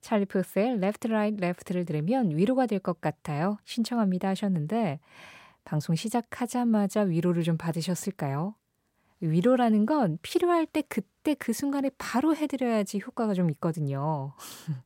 찰리 프 Left, 셀 레프트 라 l 레프트를 들으면 위로가 될것 같아요. 신청합니다 하셨는데 방송 시작하자마자 위로를 좀 받으셨을까요? 위로라는 건 필요할 때 그때 그 순간에 바로 해드려야지 효과가 좀 있거든요.